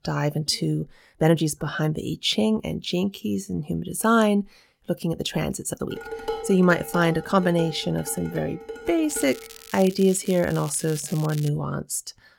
dive into the energies behind the I Ching and Jinkies and Human Design, looking at the transits of the week. So you might find a combination of some very basic ideas here and also some more nuanced.